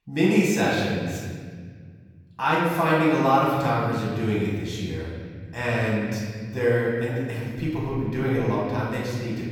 mini sessions I'm finding a lot of photographers are doing it this year and they're and and people who have been doing it a long time they just need to